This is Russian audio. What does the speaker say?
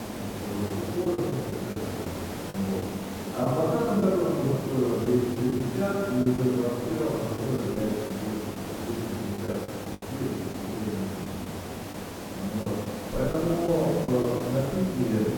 за счет того же Лукойла, ну, и так далее, и так далее, вот. А в 2020 году она уже стоила 260, и уже в 2021 она стоит опять больше, даже 360 рублей это, вот, по-моему, последняя цена была. Вот. Поэтому э, на пике